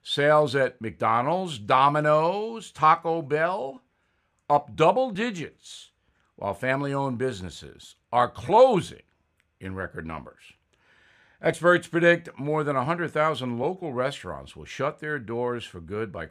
sales at McDonald's, Domino's, Taco Bell up double digits while family owned businesses are closing. In record numbers. Experts predict more than 100,000 local restaurants will shut their doors for good by